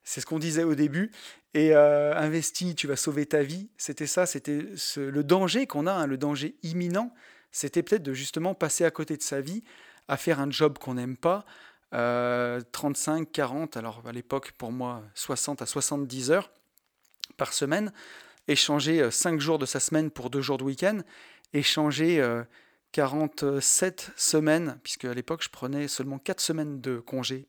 c'est ce qu'on disait au début et euh, investis tu vas sauver ta vie c'était ça c'était ce, le danger qu'on a hein, le danger imminent c'était peut-être de justement passer à côté de sa vie à faire un job qu'on n'aime pas, euh, 35, 40, alors à l'époque pour moi 60 à 70 heures par semaine, échanger 5 jours de sa semaine pour 2 jours de week-end, échanger euh, 47 semaines, puisque à l'époque je prenais seulement 4 semaines de congé